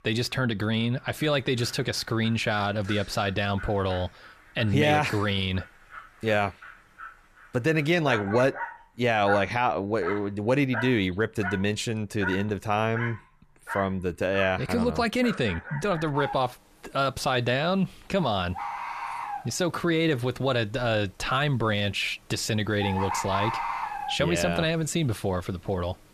They just turned it green. I feel like they just took a screenshot of the upside down portal and yeah. made it green. Yeah. But then again, like what, yeah, like how, what, what did he do? He ripped a dimension to the end of time. From the t- yeah, it could look know. like anything. You don't have to rip off upside down. Come on, you're so creative with what a, a time branch disintegrating looks like. Show yeah. me something I haven't seen before for the portal.